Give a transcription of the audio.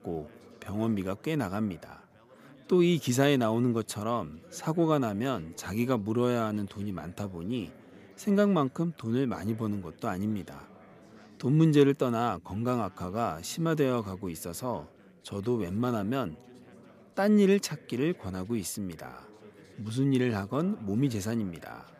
병원비가 꽤 나갑니다. 또이 기사에 나오는 것처럼 사고가 나면 자기가 물어야 하는 돈이 많다 보니 생각만큼 돈을 많이 버는 것도 아닙니다. 돈 문제를 떠나 건강 악화가 심화되어 가고 있어서 저도 웬만하면 딴 일을 찾기를 권하고 있습니다. 무슨 일을 하건 몸이 재산입니다.